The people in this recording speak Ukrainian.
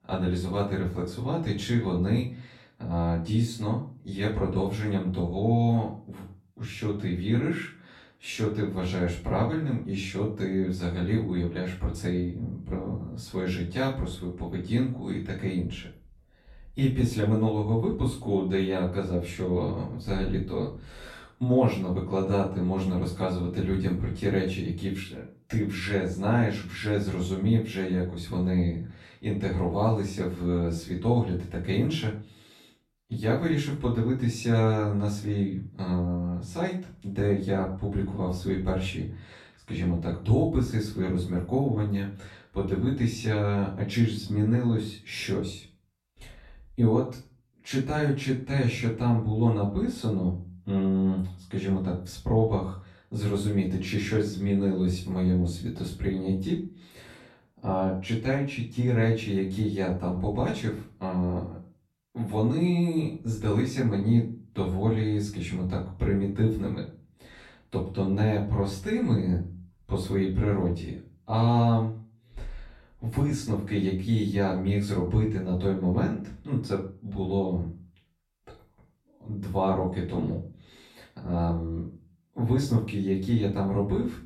аналізувати, рефлексувати, чи вони дійсно є продовженням того, у що ти віриш. Що ти вважаєш правильним, і що ти взагалі уявляєш про цей про своє життя, про свою поведінку і таке інше. І після минулого випуску, де я казав, що взагалі то можна викладати, можна розказувати людям про ті речі, які ти вже знаєш, вже зрозумів, вже якось вони інтегрувалися в світогляд і таке інше. Я вирішив подивитися на свій а, сайт, де я публікував свої перші, скажімо так, дописи, свої розмірковування, подивитися, чи ж змінилось щось. І от, читаючи те, що там було написано, скажімо так, в спробах зрозуміти, чи щось змінилось в моєму світосприйнятті, а, читаючи ті речі, які я там побачив, а, вони здалися мені доволі, скажімо так, примітивними. Тобто не простими по своїй природі, а висновки, які я міг зробити на той момент, ну це було два роки тому. Висновки, які я там робив,